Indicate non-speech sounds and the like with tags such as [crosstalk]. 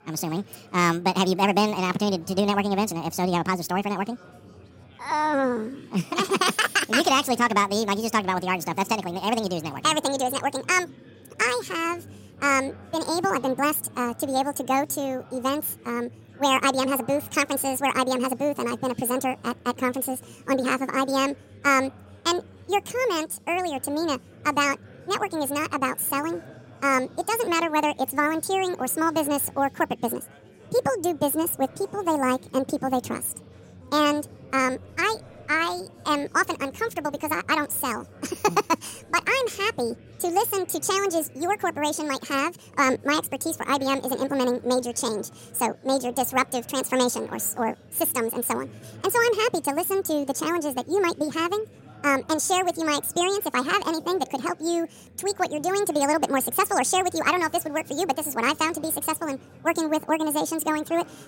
I'm assuming. Um, but have you ever been an opportunity to, to do networking events? And if so, do you have a positive story for networking? Oh, [laughs] [laughs] you could actually talk about the, like you just talked about with the art and stuff. That's technically everything you do is networking. Everything you do is networking. Um, I have, um, been able, I've been blessed, uh, to be able to go to events, um, where ibm has a booth conferences where ibm has a booth and i've been a presenter at, at conferences on behalf of ibm um, and your comment earlier to mina about networking is not about selling um, it doesn't matter whether it's volunteering or small business or corporate business people do business with people they like and people they trust and, um, I, I am often uncomfortable because I, I don't sell. Mm. [laughs] but I'm happy to listen to challenges your corporation might have. Um, my expertise for IBM is in implementing major change. So major disruptive transformation or, or systems and so on. And so I'm happy to listen to the challenges that you might be having, um, and share with you my experience if I have anything that could help you tweak what you're doing to be a little bit more successful. Or share with you, I don't know if this would work for you, but this is what I've found to be successful in working with organizations going through it.